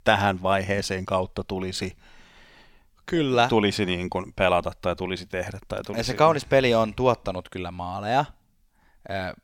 tähän vaiheeseen kautta tulisi Kyllä. Tulisi niin kuin pelata, tai tulisi tehdä. Tai tulisi ja se kaunis niin... peli on tuottanut kyllä maaleja.